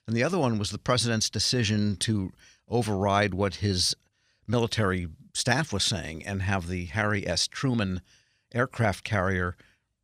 And the other one was the president's decision to override what his military staff was saying and have the Harry S. Truman aircraft carrier